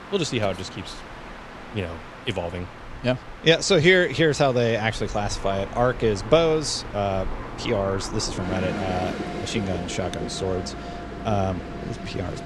we'll just see how it just keeps, you know, evolving. Yeah, yeah. So here here's how they actually classify it. Arc is bows. Uh, PRs. This is from Reddit. Uh, machine guns shotguns, swords um what is prs